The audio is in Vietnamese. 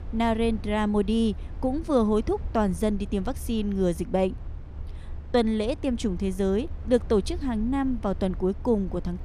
Narendra Modi cũng vừa hối thúc toàn dân đi tiêm vaccine ngừa dịch bệnh. Tuần lễ tiêm chủng thế giới được tổ chức hàng năm vào tuần cuối cùng của tháng